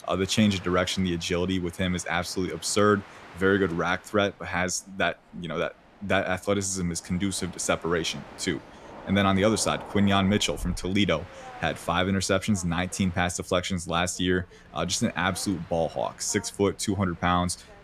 Uh, the change of direction, the agility with him is absolutely absurd. Very good rack threat, but has that you know that that athleticism is conducive to separation too. And then on the other side, Quinion Mitchell from Toledo had five interceptions, 19 pass deflections last year. Uh, just an absolute ball hawk. Six foot, 200 pounds.